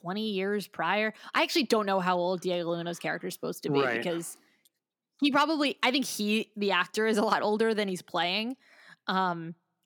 years prior. I actually don't know how old Diego luna's character is supposed to be right. because he probably I think he the actor is a lot older than he's playing. Um